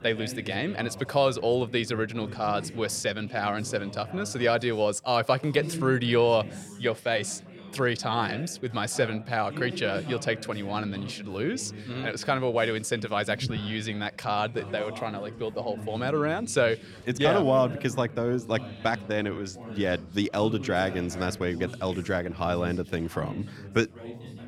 they lose the game and it's because all of these original cards were 7 power and 7 toughness so the idea was oh if i can get through to your your face three times with my 7 power creature you'll take 21 and then you should lose mm-hmm. and it was kind of a way to incentivize actually using that card that they were trying to like build the whole format around so it's yeah. kind of wild because like those like back then it was yeah the elder dragons and that's where you get the elder dragon highlander thing from but